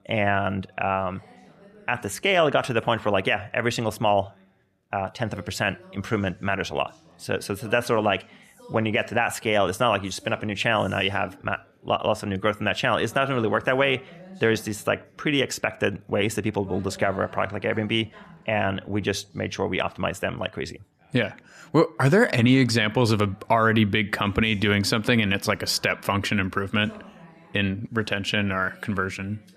and um, at the scale, it got to the point where like yeah every single small uh, tenth of a percent improvement matters a lot. So, so, so that's sort of like when you get to that scale, it's not like you just spin up a new channel and now you have lots of new growth in that channel. it's not really work that way. there's these like pretty expected ways that people will discover a product like Airbnb and we just made sure we optimized them like crazy yeah well, are there any examples of a already big company doing something and it's like a step function improvement in retention or conversion